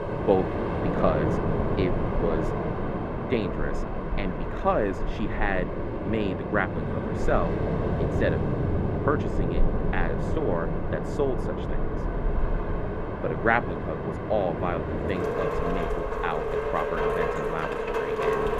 both because it was dangerous and because she had made the grappling hook herself instead of purchasing it at a store that sold such things. But a grappling hook was all Violet could think of to make without a proper inventing laboratory, and